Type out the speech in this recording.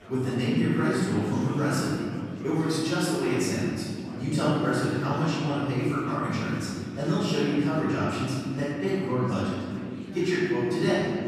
with the Name Your Price tool from Progressive. It works just the way it sounds. You tell Progressive how much you want to pay for car insurance, and they'll show you coverage options that fit your budget get your quote today